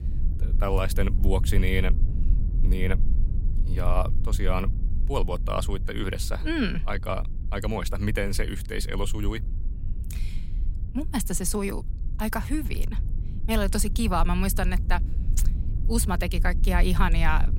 tällaisten vuoksi, niin, niin ja tosiaan puoli vuotta asuitte yhdessä mm. aika, aika muista. Miten se yhteiselo sujui? Mun mielestä se sujui aika hyvin. Meillä oli tosi kiva, Mä muistan, että Usma teki kaikkia ihania,